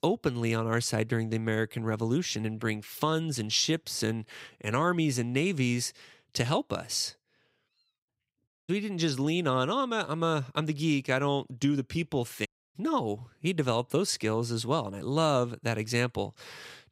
openly on our side during the American Revolution and bring funds and ships and, and armies and navies to help us. so we didn't just lean on oh, i'm a, I'm, a, I'm the geek, I don't do the people thing." No, He developed those skills as well. And I love that example.